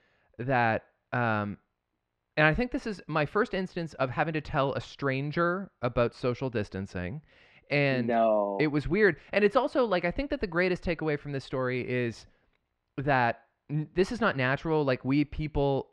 that, um, and I think this is my first instance of having to tell a stranger about social distancing. And no. it was weird. And it's also like, I think that the greatest takeaway from this story is that n- this is not natural. Like, we people.